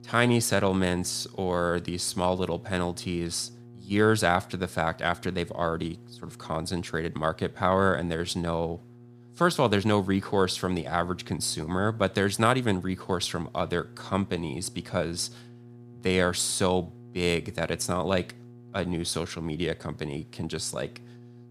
tiny settlements or these small little penalties years after the fact, after they've already sort of concentrated market power and there's no first of all there's no recourse from the average consumer but there's not even recourse from other companies because they are so big that it's not like a new social media company can just like